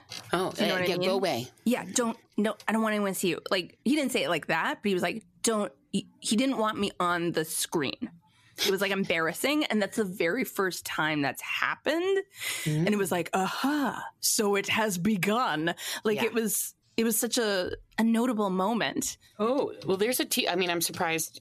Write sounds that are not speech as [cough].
Oh, they, yeah, I mean? go away. Yeah, don't no i don't want anyone to see you like he didn't say it like that but he was like don't he didn't want me on the screen it was like [laughs] embarrassing and that's the very first time that's happened mm-hmm. and it was like aha, so it has begun like yeah. it was it was such a, a notable moment oh well there's a te- I mean i'm surprised